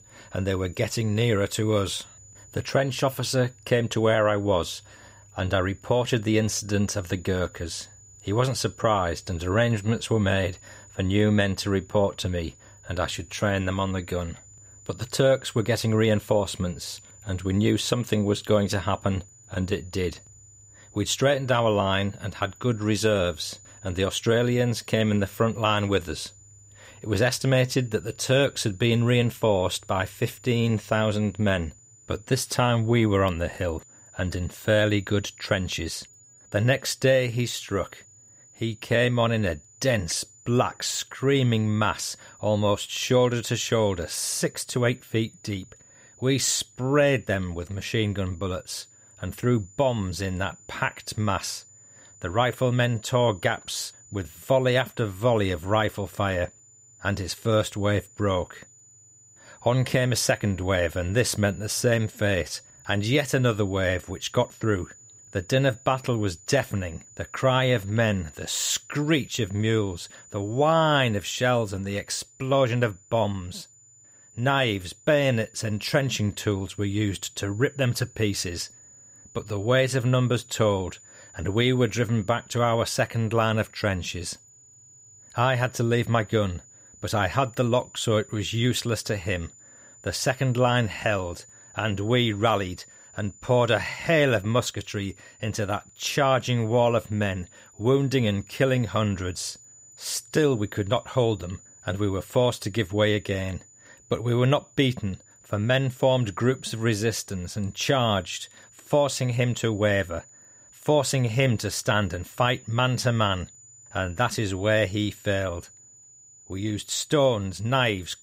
and they were getting nearer to us. The trench officer came to where I was and I reported the incident of the Gurkhas. He wasn't surprised and arrangements were made for new men to report to me and I should train them on the gun. But the Turks were getting reinforcements and we knew something was going to happen and it did. We'd straightened our line and had good reserves and the Australians came in the front line with us. It was estimated that the Turks had been reinforced by 15,000 men. But this time we were on the hill and in fairly good trenches. The next day he struck. He came on in a dense, black, screaming mass, almost shoulder to shoulder, six to eight feet deep. We sprayed them with machine gun bullets and threw bombs in that packed mass. The riflemen tore gaps with volley after volley of rifle fire, and his first wave broke. On came a second wave, and this meant the same fate, and yet another wave which got through. The din of battle was deafening, the cry of men, the screech of mules, the whine of shells and the explosion of bombs. Knives, bayonets and trenching tools were used to rip them to pieces. But the weight of numbers told, and we were driven back to our second line of trenches. I had to leave my gun. But I had the lock, so it was useless to him. The second line held, and we rallied and poured a hail of musketry into that charging wall of men, wounding and killing hundreds. Still, we could not hold them, and we were forced to give way again. But we were not beaten, for men formed groups of resistance and charged, forcing him to waver, forcing him to stand and fight man to man. And that is where he failed. We used stones, knives,